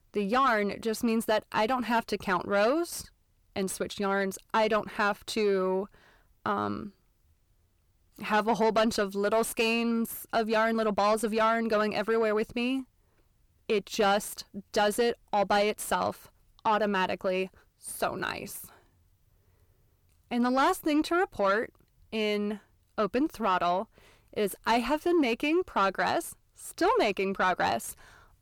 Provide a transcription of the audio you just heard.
the yarn just means that I don't have to count rows and switch yarns. I don't have to um, have a whole bunch of little skeins of yarn, little balls of yarn going everywhere with me. It just does it all by itself automatically. So nice. And the last thing to report in open throttle is I have been making progress, still making progress,